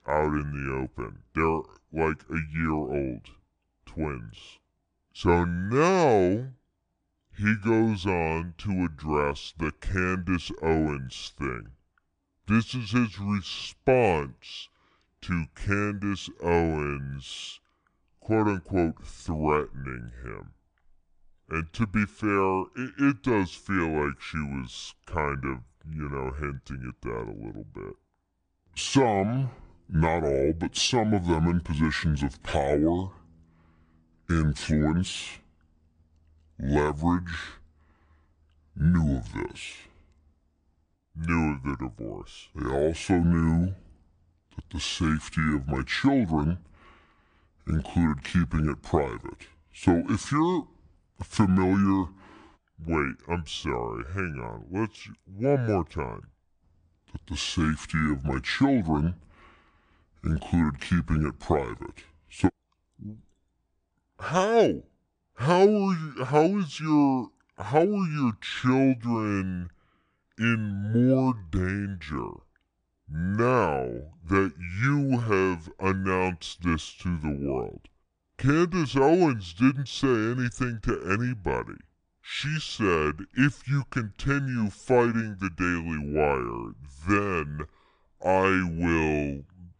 out in the open? They're like a year old twins. So now. He goes on to address the Candace Owens thing. This is his response to Candace Owens, quote unquote, threatening him. And to be fair, it does feel like she was kind of, you know, hinting at that a little bit. Some, not all, but some of them in positions of power, influence, leverage, knew of this, knew of the divorce. They also knew that the safety of my children included keeping it private. So if you're familiar, Wait, I'm sorry. Hang on. Let's one more time. That the safety of my children included keeping it private. So how? How are you how is your how are your children in more danger now that you have announced this to the world? Candace Owens didn't say anything to anybody. She said, "If you continue fighting the Daily Wire, then I will